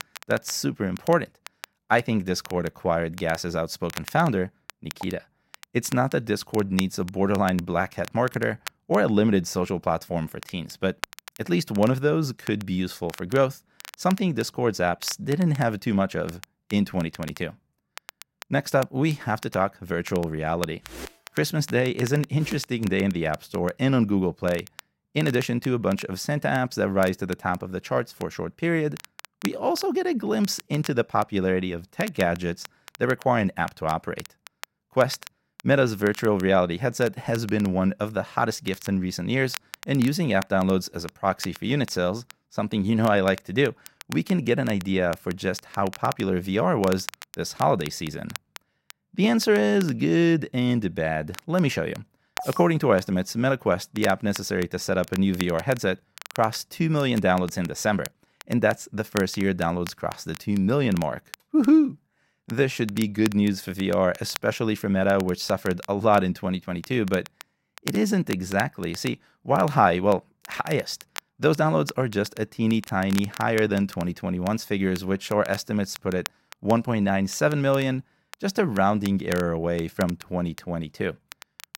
That's super important. I think Discord acquired Gas's outspoken founder, Nikita. It's not that Discord needs a borderline black hat marketer or a limited social platform for teens, but at least one of those could be useful for growth, something Discord's apps didn't have too much of in 2022. Next up, we have to talk virtual reality. Christmas Day is an interesting day in the app store and on Google Play. In addition to a bunch of Santa apps that rise to the top of the charts for a short period, we also get a glimpse into the popularity of tech gadgets that require an app to operate. Quest, Meta's virtual reality headset, has been one of the hottest gifts in recent years, and using app downloads as a proxy for unit sales, something you know I like to do, we can get an idea for just how popular VR was this holiday season. The answer is good and bad. Let me show you. According to our estimates, MetaQuest, the app necessary to set up a new VR headset, crossed 2 million downloads in December. And that's the first year downloads crossed the 2 million mark. Woohoo! This should be good news for VR, especially for Meta, which suffered a lot in 2022, but it isn't exactly. See, while high, well, highest, those downloads are just a teeny tiny higher than 2021's figures, which our estimates put at 1.97 million, just a rounding error away from 2022.